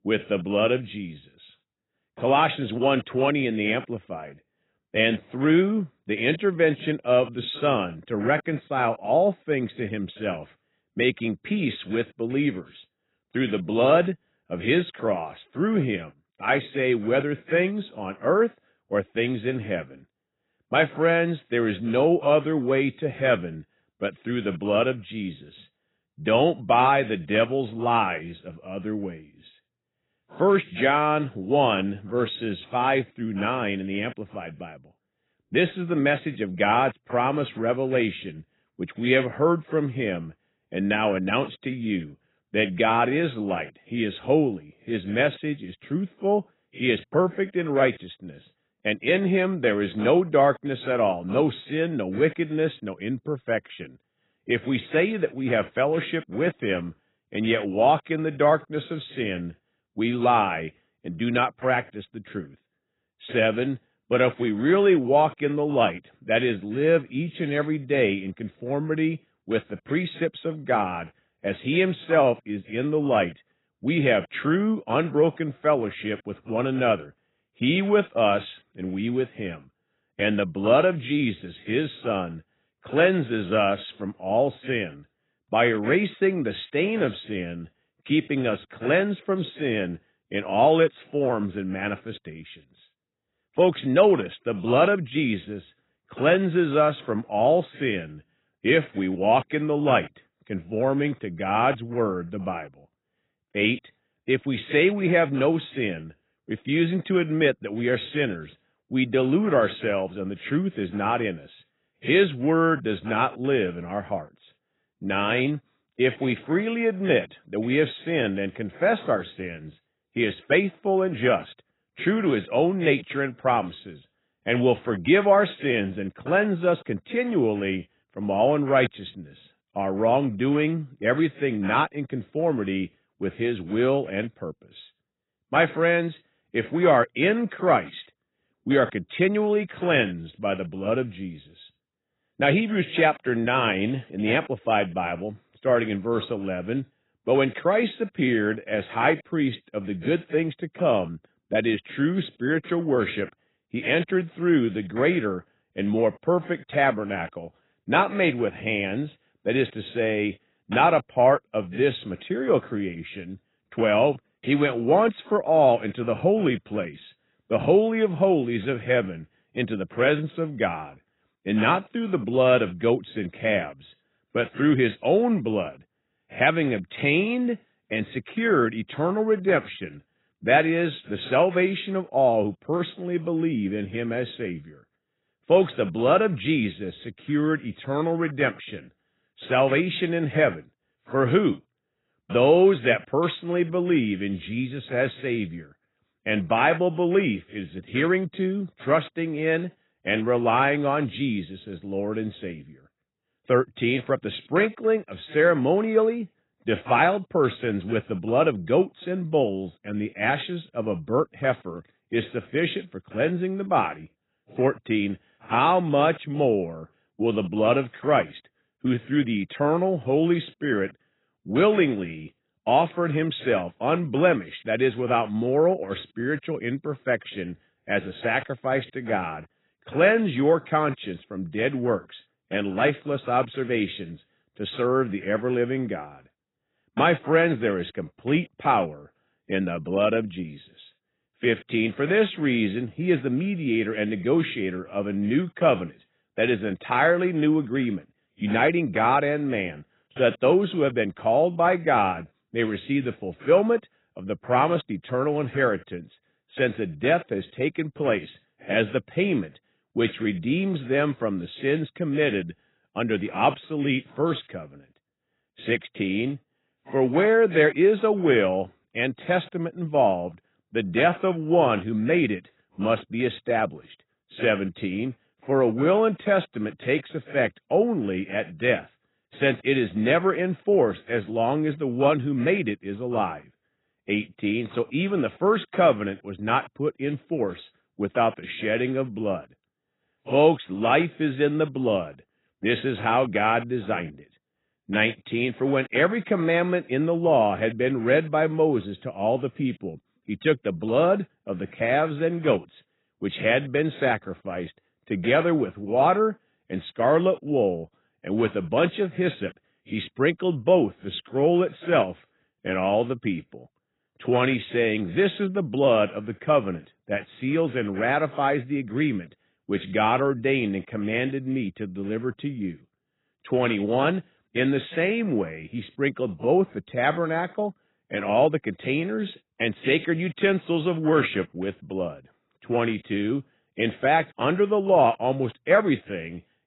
with the blood of jesus colossians 1:20 in the amplified and through the intervention of the son to reconcile all things to himself making peace with believers through the blood of his cross through him i say whether things on earth or things in heaven my friends there is no other way to heaven but through the blood of jesus don't buy the devil's lies of other ways first john one verses five through nine in the amplified bible. this is the message of god's promised revelation which we have heard from him and now announce to you that god is light he is holy his message is truthful he is perfect in righteousness. And in him there is no darkness at all, no sin, no wickedness, no imperfection. If we say that we have fellowship with him and yet walk in the darkness of sin, we lie and do not practice the truth. 7. But if we really walk in the light, that is, live each and every day in conformity with the precepts of God, as he himself is in the light, we have true, unbroken fellowship with one another. He with us and we with him. And the blood of Jesus, his Son, cleanses us from all sin by erasing the stain of sin, keeping us cleansed from sin in all its forms and manifestations. Folks, notice the blood of Jesus cleanses us from all sin if we walk in the light, conforming to God's Word, the Bible. Eight, if we say we have no sin, Refusing to admit that we are sinners, we delude ourselves and the truth is not in us. His word does not live in our hearts. 9. If we freely admit that we have sinned and confess our sins, He is faithful and just, true to His own nature and promises, and will forgive our sins and cleanse us continually from all unrighteousness, our wrongdoing, everything not in conformity with His will and purpose. My friends, if we are in Christ, we are continually cleansed by the blood of Jesus. Now, Hebrews chapter 9 in the Amplified Bible, starting in verse 11. But when Christ appeared as high priest of the good things to come, that is true spiritual worship, he entered through the greater and more perfect tabernacle, not made with hands, that is to say, not a part of this material creation. 12. He went once for all into the holy place, the holy of holies of heaven, into the presence of God, and not through the blood of goats and calves, but through his own blood, having obtained and secured eternal redemption, that is, the salvation of all who personally believe in him as Savior. Folks, the blood of Jesus secured eternal redemption, salvation in heaven, for who? Those that personally believe in Jesus as Savior, and Bible belief is adhering to, trusting in, and relying on Jesus as Lord and Savior. 13. For if the sprinkling of ceremonially defiled persons with the blood of goats and bulls and the ashes of a burnt heifer is sufficient for cleansing the body, 14. How much more will the blood of Christ, who through the eternal Holy Spirit, Willingly offered himself unblemished, that is, without moral or spiritual imperfection, as a sacrifice to God, cleanse your conscience from dead works and lifeless observations to serve the ever living God. My friends, there is complete power in the blood of Jesus. 15. For this reason, he is the mediator and negotiator of a new covenant that is an entirely new agreement, uniting God and man. That those who have been called by God may receive the fulfillment of the promised eternal inheritance, since a death has taken place, as the payment which redeems them from the sins committed under the obsolete first covenant. 16. For where there is a will and testament involved, the death of one who made it must be established. 17. For a will and testament takes effect only at death. Since it is never in force as long as the one who made it is alive. 18. So even the first covenant was not put in force without the shedding of blood. Folks, life is in the blood. This is how God designed it. 19. For when every commandment in the law had been read by Moses to all the people, he took the blood of the calves and goats which had been sacrificed, together with water and scarlet wool. And with a bunch of hyssop, he sprinkled both the scroll itself and all the people. 20, saying, This is the blood of the covenant that seals and ratifies the agreement which God ordained and commanded me to deliver to you. 21, in the same way, he sprinkled both the tabernacle and all the containers and sacred utensils of worship with blood. 22, in fact, under the law, almost everything.